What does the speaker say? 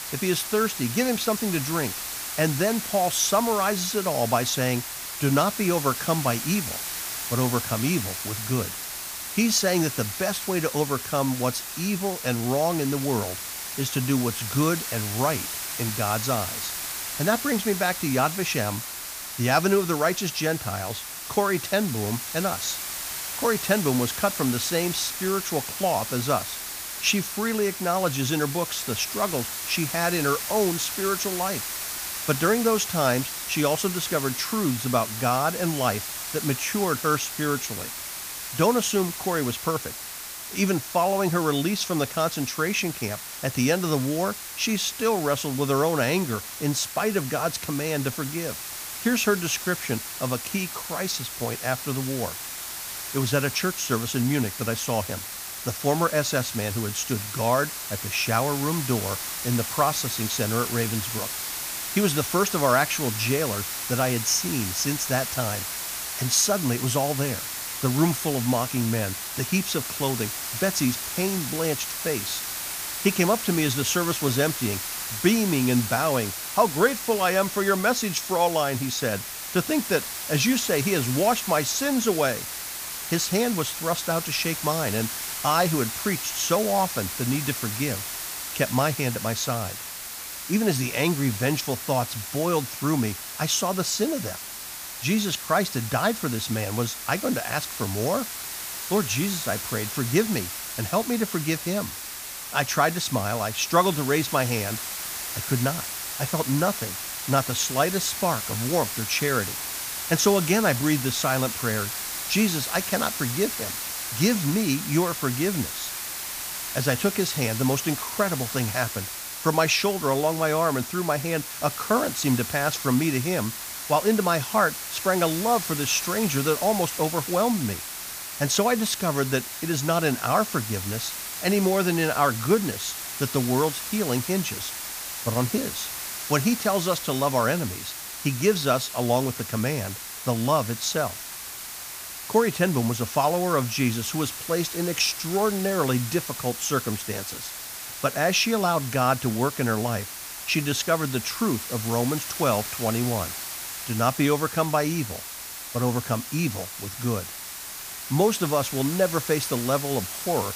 If he is thirsty, give him something to drink. And then Paul summarizes it all by saying, Do not be overcome by evil, but overcome evil with good. He's saying that the best way to overcome what's evil and wrong in the world is to do what's good and right in God's eyes. And that brings me back to Yad Vashem, The Avenue of the Righteous Gentiles, Corey Tenboom, and us. Corey Tenboom was cut from the same spiritual cloth as us. She freely acknowledges in her books the struggles she had in her own spiritual life. But during those times, she also discovered truths about God and life that matured her spiritually. Don't assume Corey was perfect. Even following her release from the concentration camp at the end of the war, she still wrestled with her own anger in spite of God's command to forgive. Here's her description of a key crisis point after the war. It was at a church service in Munich that I saw him, the former SS man who had stood guard at the shower room door in the processing center at Ravensbrück. He was the first of our actual jailers that I had seen since that time. And suddenly it was all there. The room full of mocking men, the heaps of clothing, Betsy's pain blanched face. He came up to me as the service was emptying, beaming and bowing. How grateful I am for your message, Fräulein, he said. To think that, as you say, he has washed my sins away. His hand was thrust out to shake mine, and I, who had preached so often the need to forgive, kept my hand at my side. Even as the angry, vengeful thoughts boiled through me, I saw the sin of them. Jesus Christ had died for this man. Was I going to ask for more? Lord Jesus, I prayed, forgive me and help me to forgive him. I tried to smile. I struggled to raise my hand. I could not. I felt nothing, not the slightest spark of warmth or charity. And so again I breathed the silent prayer Jesus, I cannot forgive him. Give me your forgiveness. As I took his hand, the most incredible thing happened. From my shoulder, along my arm, and through my hand, a current seemed to pass from me to him, while into my heart sprang a love for this stranger that almost overwhelmed me. And so I discovered that it is not in our forgiveness, any more than in our goodness, that the world's healing hinges, but on his. When he tells us to love our enemies, he gives us, along with the command, the love itself. Corey Tenboom was a follower of Jesus who was placed in extraordinarily difficult circumstances. But as she allowed God to work in her life, she discovered the truth of Romans 12 21, Do not be overcome by evil, but overcome evil with good. Most of us will never face the level of horror